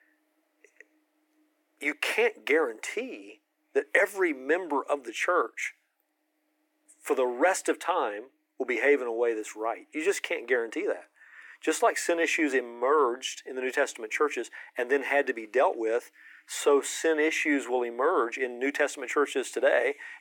you can't guarantee that every member of the church for the rest of time, will behave in a way that's right. You just can't guarantee that. Just like sin issues emerged in the New Testament churches and then had to be dealt with, so sin issues will emerge in New Testament churches today